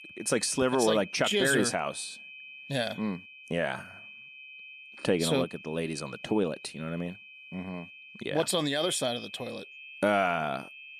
it's like sliver it's like or like Chuck Berry's house. Yeah, mm. yeah. Taking so, a look at the ladies on the toilet. You know what I mean? Mm-hmm. Yeah. What's on the other side of the toilet? Uh,